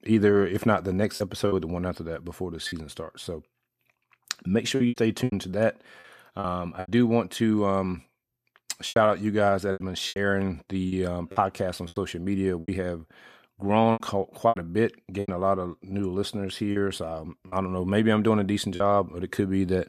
either if not the next episode, or the one after that before the season starts. So make sure you stay tuned to that. Um I do want to um shout out you guys that have been sharing the um podcast on social media. We have Grown quite a bit, gained a lot of new listeners here. So I, I don't know, maybe I'm doing a decent job, but it could be that